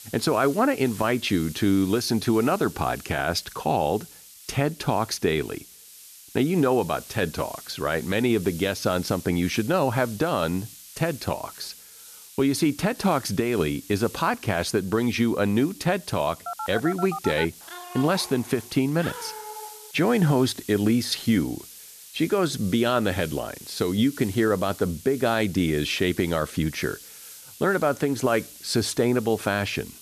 And so I want to invite you to listen to another podcast called TED Talks Daily. Now, you know about TED Talks, right? Many of the guests on Something You Should Know have done TED Talks. Well, you see, TED Talks Daily is a podcast that brings you a new TED Talk every weekday in less than 15 minutes. Join host Elise Hugh. She goes beyond the headlines so you can hear about the big ideas shaping our future. Learn about things like sustainable fashion,